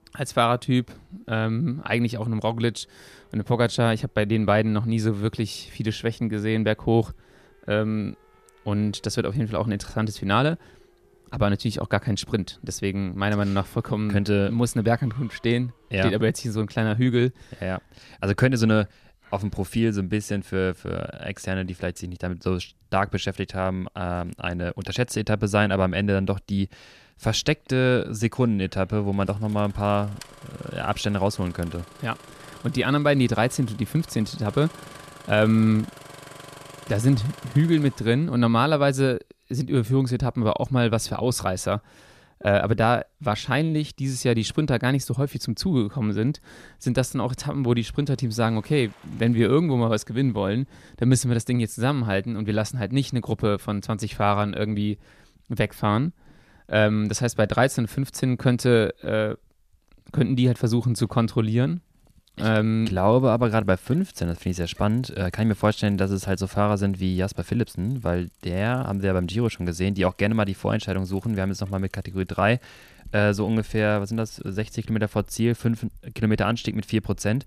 als Fahrertyp, ähm, eigentlich auch in einem Roglic und einem Pogacar. Ich habe bei den beiden noch nie so wirklich viele Schwächen gesehen, berghoch. Ähm, und das wird auf jeden Fall auch ein interessantes Finale. Aber natürlich auch gar kein Sprint. Deswegen, meiner Meinung nach, vollkommen könnte, muss eine Berghandlung stehen. Ja. Steht aber jetzt hier so ein kleiner Hügel. Ja. Also könnte so eine auf dem Profil so ein bisschen für, für Externe, die vielleicht sich nicht damit so. Beschäftigt haben, eine unterschätzte Etappe sein, aber am Ende dann doch die versteckte Sekundenetappe, wo man doch nochmal ein paar Abstände rausholen könnte. Ja, und die anderen beiden, die 13. und die 15. Etappe, ähm, da sind Hügel mit drin und normalerweise sind Überführungsetappen aber auch mal was für Ausreißer. Aber da wahrscheinlich dieses Jahr die Sprinter gar nicht so häufig zum Zuge gekommen sind, sind das dann auch Etappen, wo die Sprinterteams sagen, okay, wenn wir irgendwo mal was gewinnen wollen, dann müssen wir das Ding jetzt zusammenhalten und wir lassen halt nicht eine Gruppe von 20 Fahrern irgendwie wegfahren. Das heißt, bei 13 15 könnte, könnten die halt versuchen zu kontrollieren. Ich ähm, glaube aber gerade bei 15, das finde ich sehr spannend, äh, kann ich mir vorstellen, dass es halt so Fahrer sind wie Jasper Philipsen, weil der haben wir ja beim Giro schon gesehen, die auch gerne mal die Vorentscheidung suchen. Wir haben jetzt nochmal mit Kategorie 3, äh, so ungefähr, was sind das, 60 Kilometer vor Ziel, 5 Kilometer Anstieg mit 4 Prozent.